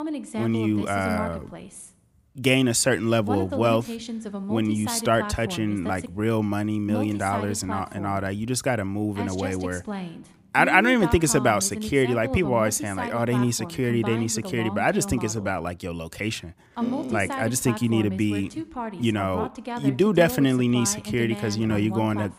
when you uh, gain a certain level of wealth when you start touching like real money million dollars and all, and all that you just got to move in a way where I, I don't even think it's about security like people are always saying like oh they need security they need security but i just think it's about like your location like i just think you need to be you know you do definitely need security because you know you're going to